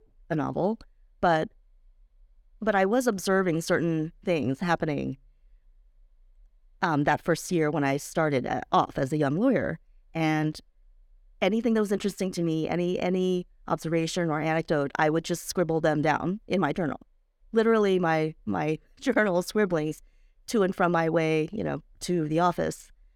a novel, but but I was observing certain things happening um that first year when I started off as a young lawyer. and anything that was interesting to me, any any observation or anecdote, I would just scribble them down in my journal, literally my my journal scribblings to and from my way, you know, to the office.